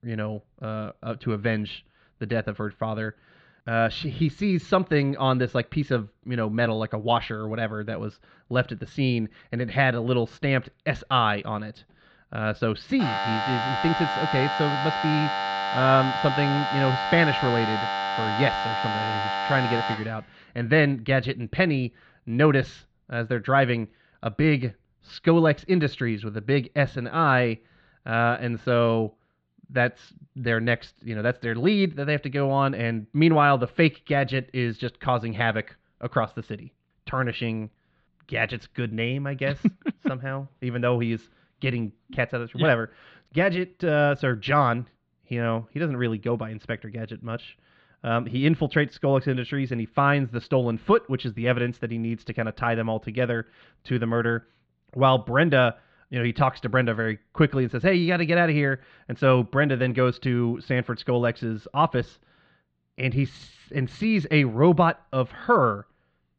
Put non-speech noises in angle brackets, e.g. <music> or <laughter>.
you know uh, uh, to avenge the death of her father uh, she, he sees something on this like piece of you know metal like a washer or whatever that was left at the scene and it had a little stamped si on it uh, so c he's, he's, he thinks it's okay so it must be um, something you know spanish related for yes or something he's just trying to get it figured out and then gadget and penny notice as they're driving a big scolex industries with a big s and i uh, and so that's their next you know that's their lead that they have to go on and meanwhile the fake gadget is just causing havoc across the city tarnishing gadget's good name i guess <laughs> somehow even though he's Getting cats out of the yeah. tr- whatever gadget, uh, sir John. You know he doesn't really go by Inspector Gadget much. Um, he infiltrates Skolex Industries and he finds the stolen foot, which is the evidence that he needs to kind of tie them all together to the murder. While Brenda, you know, he talks to Brenda very quickly and says, "Hey, you got to get out of here." And so Brenda then goes to Sanford Skullex's office, and he s- and sees a robot of her